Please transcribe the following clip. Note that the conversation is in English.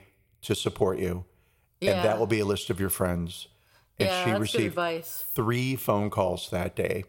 to support you, and yeah. that will be a list of your friends." and yeah, she that's received good advice. three phone calls that day.